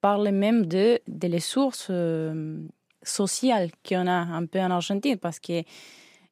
Parle même de des de sources sociales qu'on a un peu en Argentine, parce que.